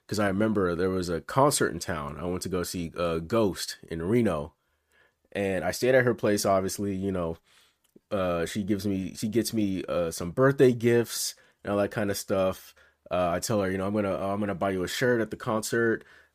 Cause I remember there was a concert in town. I went to go see a ghost in Reno and i stayed at her place obviously you know uh she gives me she gets me uh some birthday gifts and all that kind of stuff uh, i tell her you know i'm going to uh, i'm going to buy you a shirt at the concert